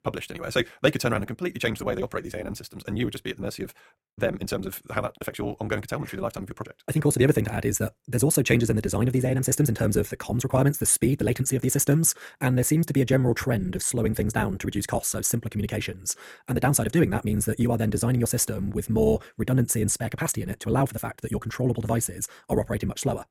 published anywhere so they could turn around and completely change the way they operate these a m systems and you would just be at the mercy of them in terms of how that affects your ongoing curtailment through the lifetime of your project i think also the other thing to add is that there's also changes in the design of these a m systems in terms of the comms requirements the speed the latency of these systems and there seems to be a general trend of slowing things down to reduce costs, so simpler communications. And the downside of doing that means that you are then designing your system with more redundancy and spare capacity in it to allow for the fact that your controllable devices are operating much slower.